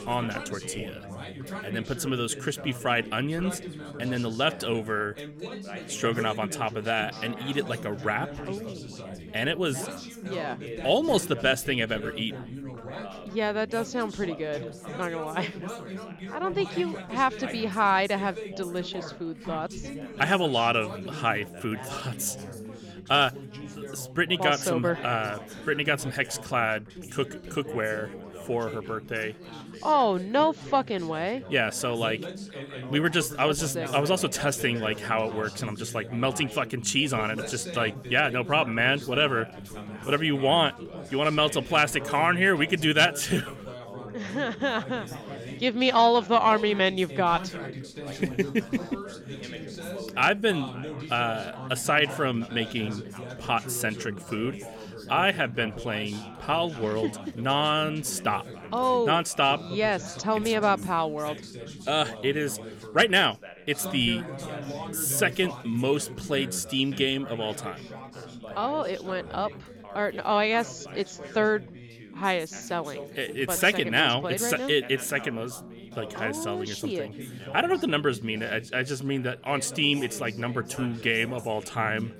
on that tortilla and then put some of those crispy fried onions, and then the leftover stroganoff on top of that, and eat it like a wrap. Oh! And it was yeah, almost the best thing I've ever eaten. Yeah, that does sound pretty good. Not gonna lie, I don't think you have to be high to have delicious food thoughts. I have a lot of high food thoughts. Uh, Brittany, got sober. Some, uh, Brittany got some. Brittany got some hex clad cook cookware for her birthday. Oh, no fucking way. Yeah, so, like, we were just, That's I was just, sick. I was also testing, like, how it works, and I'm just, like, melting fucking cheese on it. It's just, like, yeah, no problem, man, whatever. Whatever you want. You want to melt a plastic car in here? We could do that, too. Give me all of the army men you've got. I've been, uh, aside from making pot-centric food, I have been playing Pal World non-stop. Oh, non Yes. Tell it's, me about PAL World. Uh, it is right now, it's the second most played Steam game of all time. Oh, it went up. Or, oh, I guess it's third highest selling. It, it's second, second, second now. It's, right sa- now? It, it's second most, like, highest oh, selling or shit. something. I don't know what the numbers mean. I, I just mean that on Steam, it's like number two game of all time,